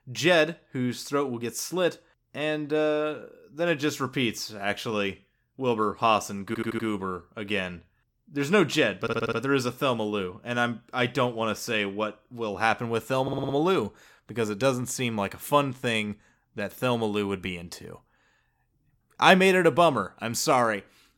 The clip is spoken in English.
Jed, whose throat will get slit, and uh, then it just repeats, actually, Wilbur, Haas, and Goober again. There's no Jed, but there is a Thelma Liu, and I'm I do not want to say what will happen with Thelma Liu, because it doesn't seem like a fun thing that Thelma Liu would be into. I made it a bummer. I'm sorry.